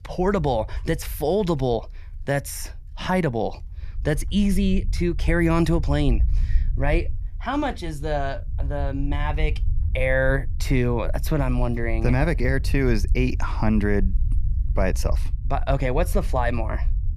portable, that's foldable, that's hideable, that's easy to carry onto a plane. right? How much is the, the Mavic Air2? That's what I'm wondering. The Mavic Air2 is 800 by itself.: But OK, what's the fly more?